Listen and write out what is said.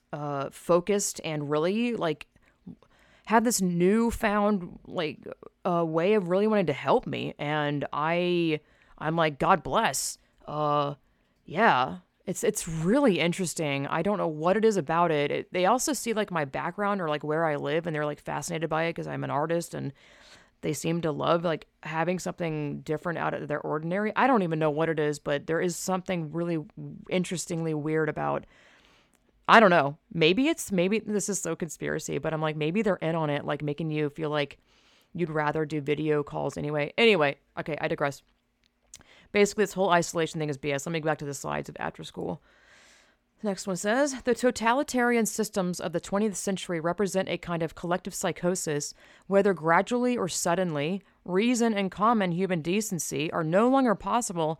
uh, focused and really like have this newfound like a uh, way of really wanting to help me and I I'm like God bless uh yeah. It's, it's really interesting i don't know what it is about it. it they also see like my background or like where i live and they're like fascinated by it because i'm an artist and they seem to love like having something different out of their ordinary i don't even know what it is but there is something really interestingly weird about i don't know maybe it's maybe this is so conspiracy but i'm like maybe they're in on it like making you feel like you'd rather do video calls anyway anyway okay i digress basically this whole isolation thing is bs let me go back to the slides of after school next one says the totalitarian systems of the 20th century represent a kind of collective psychosis whether gradually or suddenly reason and common human decency are no longer possible